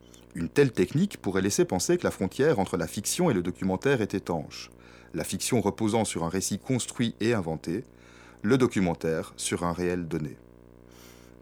Une telle technique pourrait laisser penser que la frontière entre la fiction et le documentaire est étanche, la fiction reposant sur un récit construit et inventé, le documentaire sur un réel donné.